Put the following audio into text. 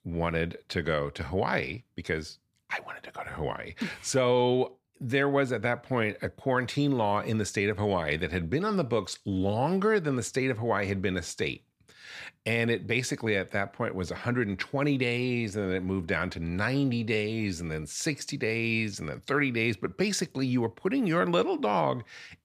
wanted to go to hawaii because i wanted to go to hawaii so. There was at that point a quarantine law in the state of Hawaii that had been on the books longer than the state of Hawaii had been a state. And it basically at that point was 120 days, and then it moved down to 90 days, and then 60 days, and then 30 days. But basically, you were putting your little dog